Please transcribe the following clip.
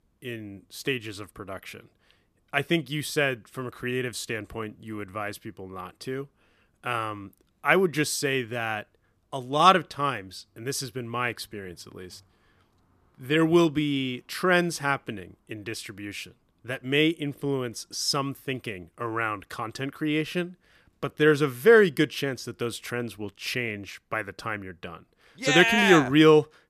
in stages of production, I think you said from a creative standpoint, you advise people not to. Um, I would just say that a lot of times, and this has been my experience at least, there will be trends happening in distribution that may influence some thinking around content creation, but there's a very good chance that those trends will change by the time you're done. Yeah! So there can be a real